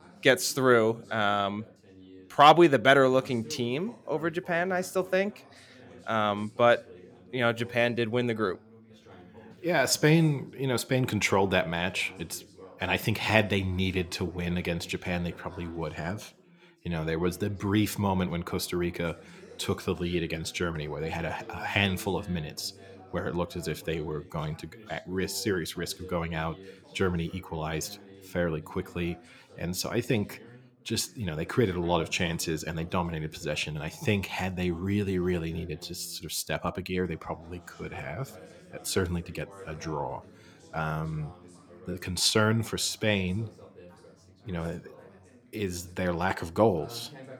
gets through, um, probably the better looking team over Japan, I still think. Um, but you know, Japan did win the group. Yeah, Spain, you know, Spain controlled that match. It's and I think had they needed to win against Japan, they probably would have. You know, there was the brief moment when Costa Rica took the lead against Germany where they had a, a handful of minutes where it looked as if they were going to at risk serious risk of going out. Germany equalized fairly quickly. And so I think just, you know, they created a lot of chances and they dominated possession and I think had they really really needed to sort of step up a gear, they probably could have. Certainly, to get a draw. Um, the concern for Spain, you know, is their lack of goals,